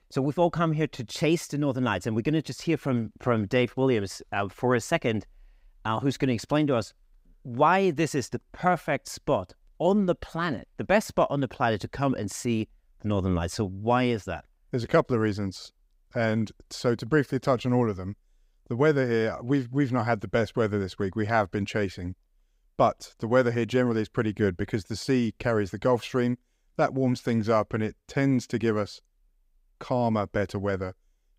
so we've all come here to chase the northern lights and we're going to just hear from from Dave Williams uh, for a second uh, who's going to explain to us why this is the perfect spot on the planet the best spot on the planet to come and see the northern lights so why is that there's a couple of reasons, and so to briefly touch on all of them, the weather here we've we've not had the best weather this week. We have been chasing, but the weather here generally is pretty good because the sea carries the Gulf Stream that warms things up, and it tends to give us calmer, better weather.